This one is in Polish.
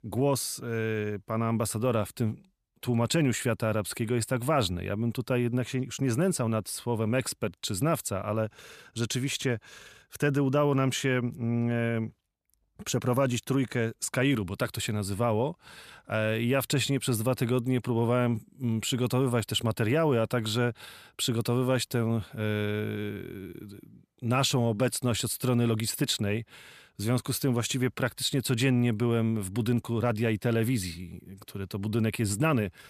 głos e, pana ambasadora w tym Tłumaczeniu świata arabskiego jest tak ważny. Ja bym tutaj jednak się już nie znęcał nad słowem ekspert czy znawca, ale rzeczywiście wtedy udało nam się. Hmm, Przeprowadzić trójkę z Kairu, bo tak to się nazywało. Ja wcześniej przez dwa tygodnie próbowałem przygotowywać też materiały, a także przygotowywać tę yy, naszą obecność od strony logistycznej. W związku z tym właściwie praktycznie codziennie byłem w budynku Radia i Telewizji, który to budynek jest znany